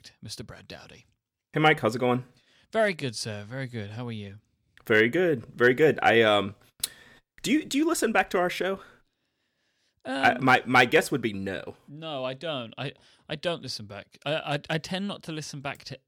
Mr. Brad Dowdy. Hey, Mike, how's it going? Very good, sir. Very good. How are you? Very good. Very good. I um, do you do you listen back to our show? Um, I, my my guess would be no. No, I don't. I I don't listen back. I I, I tend not to listen back to